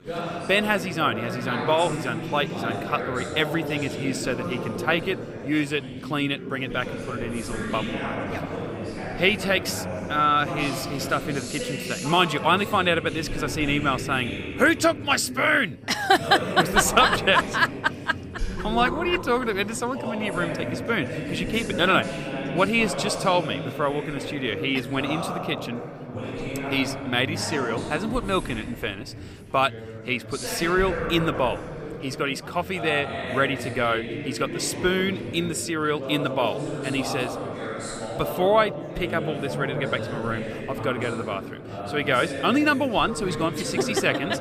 Ben has his own. He has his own bowl, his own plate, his own cutlery. Everything is his, so that he can take it, use it, clean it, bring it back, and put it in his little bubble room. Yep. He takes. Uh, his his stuff into the kitchen today and mind you i only find out about this because i see an email saying who took my spoon was the subject i'm like what are you talking about did someone come into your room and take your spoon because you keep it no no no what he has just told me before i walk in the studio he has went into the kitchen he's made his cereal hasn't put milk in it in fairness but he's put the cereal in the bowl he's got his coffee there ready to go he's got the spoon in the cereal in the bowl and he says before I pick up all this ready to get back to my room, I've got to go to the bathroom. So he goes, only number one, so he's gone for 60 seconds,